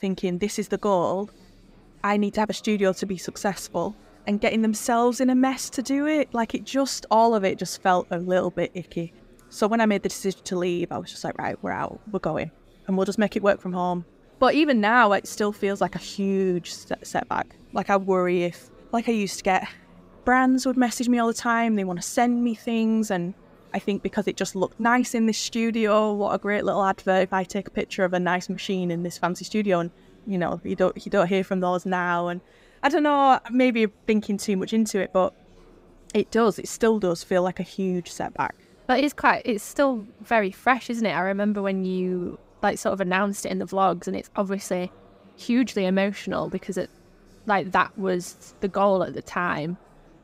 this is the goal. I need to have a studio to be successful, and getting themselves in a mess to do it—like it just, all of it just felt a little bit icky. So when I made the decision to leave, I was just like, right, we're out, we're going, and we'll just make it work from home. But even now, it still feels like a huge setback. Like I worry if, like I used to get, brands would message me all the time; they want to send me things. And I think because it just looked nice in this studio, what a great little advert! If I take a picture of a nice machine in this fancy studio and. You know, you don't you don't hear from those now, and I don't know. Maybe you're thinking too much into it, but it does. It still does feel like a huge setback. But it's quite. It's still very fresh, isn't it? I remember when you like sort of announced it in the vlogs, and it's obviously hugely emotional because it like that was the goal at the time,